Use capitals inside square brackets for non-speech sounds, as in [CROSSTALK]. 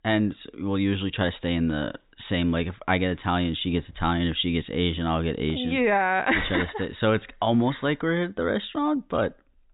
and we'll usually try to stay in the same. Like if I get Italian, she gets Italian. If she gets Asian, I'll get Asian. Yeah. Try to stay. [LAUGHS] so it's almost like we're at the restaurant, but